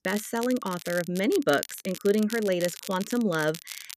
best-selling author of many books including her latest quantum love